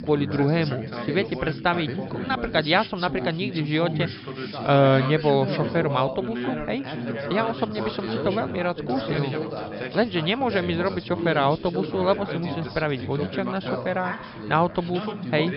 kvôli druhému. Si viete predstaviť, napríklad ja som napríklad nikdy v živote e, nebol šoférom autobusu, hej, ja osobne by som si to veľmi rád skúsil. Lenže nemôžem zrobiť šoféra autobusu, lebo si musím spraviť vodičak na šoférák, na autobus, hej,